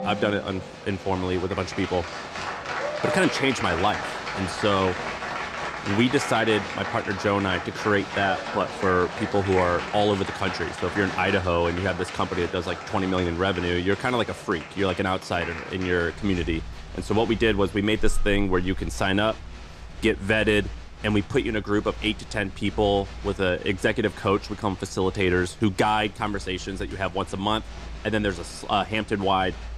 I've done it un- informally with a bunch of people, but it kind of changed my life. And so, we decided, my partner Joe and I, to create that, but for people who are all over the country. So, if you're in Idaho and you have this company that does like 20 million in revenue, you're kind of like a freak. You're like an outsider in your community. And so, what we did was we made this thing where you can sign up, get vetted, and we put you in a group of eight to 10 people with an executive coach. We call them facilitators who guide conversations that you have once a month. And then there's a, a Hampton wide